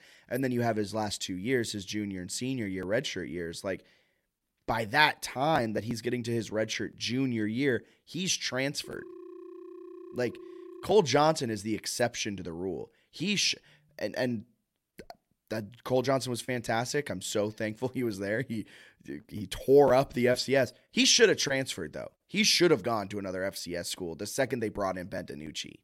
And then you have his last two years, his junior and senior year, redshirt years. Like by that time that he's getting to his redshirt junior year, he's transferred. Like Cole Johnson is the exception to the rule. He sh- and and Cole Johnson was fantastic. I'm so thankful he was there. He he tore up the FCS. He should have transferred though. He should have gone to another FCS school the second they brought in Ben DiNucci.